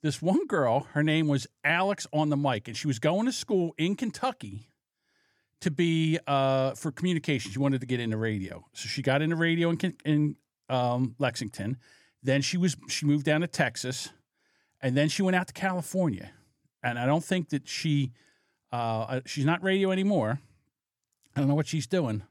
This one girl, her name was Alex on the mic, and she was going to school in Kentucky to be uh, for communications. She wanted to get into radio, so she got into radio in in um, Lexington. Then she was she moved down to Texas, and then she went out to California. And I don't think that she uh, she's not radio anymore. I don't know what she's doing,